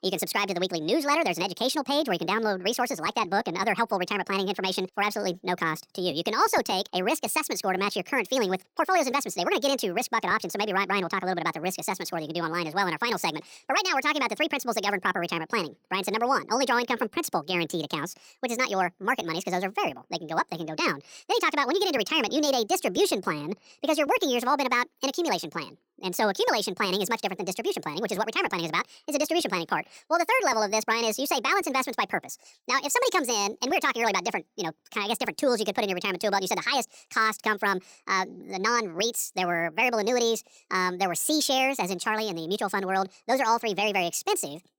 You can subscribe to the weekly newsletter. There's an educational page where you can download resources like that book and other helpful retirement planning information for absolutely no cost to you. You can also take a risk assessment score to match your current feeling with. Portfolios investments today. We're going to get into risk bucket options. So maybe Brian will talk a little bit about the risk assessment score that you can do online as well in our final segment. But right now, we're talking about the three principles that govern proper retirement planning. Brian said number one, only draw income from principal guaranteed accounts, which is not your market monies, because those are variable. They can go up, they can go down. Then he talked about when you get into retirement, you need a distribution plan because your working years have all been about an accumulation plan. And so accumulation planning is much different than distribution planning, which is what retirement planning is about, is a distribution planning part. Well, the third level of this, Brian, is you say balance investments by purpose. Now, if somebody comes in, and we were talking earlier about different you know kind of I guess different tools you could put in your retirement tool belt, and you said the highest cost come from uh, the non-reITs, there were variable annuities. Um, there were C shares, as in Charlie, in the mutual fund world. Those are all three very, very expensive.